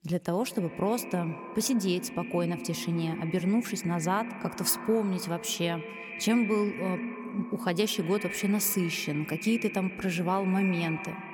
для того, чтобы просто посидеть спокойно в тишине, обернувшись назад, как-то вспомнить вообще, чем был уходящий год вообще насыщен, какие ты там проживал моменты,